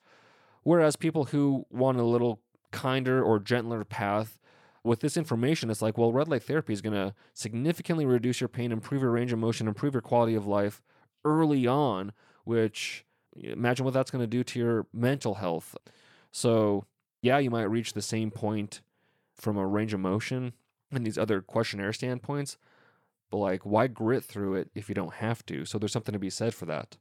whereas people who want a little kinder or gentler path with this information, it's like, well, red light therapy is gonna significantly reduce your pain, improve your range of motion, improve your quality of life early on, which imagine what that's gonna do to your mental health. So, yeah, you might reach the same point from a range of motion and these other questionnaire standpoints, but like, why grit through it if you don't have to? So, there's something to be said for that.